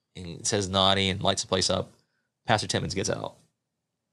And it says naughty and lights the place up. Pastor Timmons gets out.